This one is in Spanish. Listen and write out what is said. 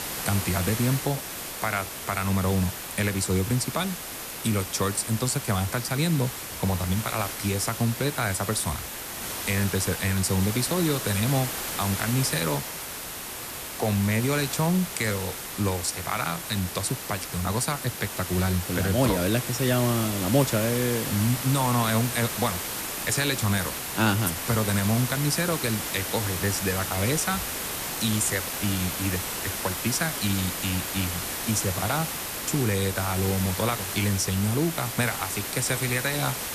cantidad de tiempo para, para número uno, el episodio principal. Y los shorts, entonces, que van a estar saliendo, como también para la pieza completa de esa persona. En el, tercero, en el segundo episodio, tenemos a un carnicero con medio lechón que lo, lo separa en todas sus partes. Una cosa espectacular. Con la Pero moya, pro... ¿verdad? ¿Es que se llama la mocha. Eh? No, no, es un. Es, bueno, es el lechonero. Ajá. Pero tenemos un carnicero que él, él coge desde la cabeza y, se, y, y descuartiza y, y, y, y separa. Chuleta, lomo, toda la cosa. Y le enseña a Lucas, mira, así es que se filetea